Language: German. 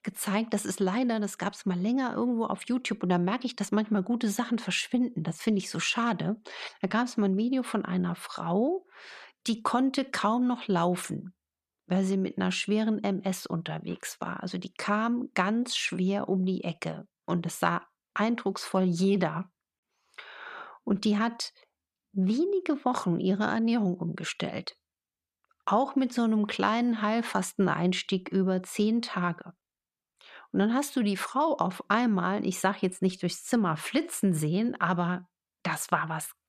gezeigt. Das ist leider, das gab es mal länger irgendwo auf YouTube und da merke ich, dass manchmal gute Sachen verschwinden. Das finde ich so schade. Da gab es mal ein Video von einer Frau, die konnte kaum noch laufen, weil sie mit einer schweren MS unterwegs war. Also die kam ganz schwer um die Ecke. Und es sah eindrucksvoll jeder. Und die hat wenige Wochen ihre Ernährung umgestellt. Auch mit so einem kleinen Heilfasteneinstieg über zehn Tage. Und dann hast du die Frau auf einmal, ich sage jetzt nicht durchs Zimmer, Flitzen sehen, aber das war was